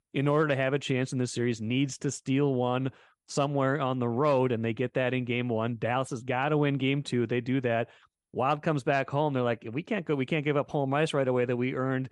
in order to have a chance in this series, needs to steal one somewhere on the road, and they get that in game one. Dallas has got to win game two. They do that. Wild comes back home they're like we can't go we can't give up home ice right away that we earned